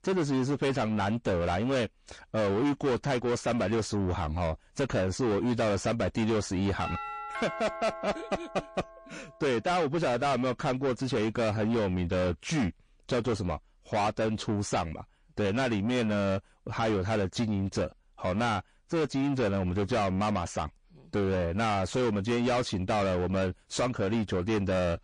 这的是也是非常难得啦。因为呃，我遇过太国三百六十五行哈、哦，这可能是我遇到了三百第六十一行。对，大家我不晓得大家有没有看过之前一个很有名的剧，叫做什么《华灯初上》嘛？对，那里面呢还有他的经营者，好，那这个经营者呢，我们就叫妈妈桑，对不對,对？那所以我们今天邀请到了我们双可丽酒店的